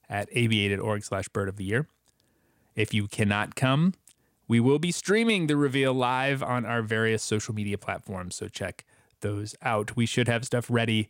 at aba.org/slash bird of the year. If you cannot come, we will be streaming the reveal live on our various social media platforms. So check. Those out. We should have stuff ready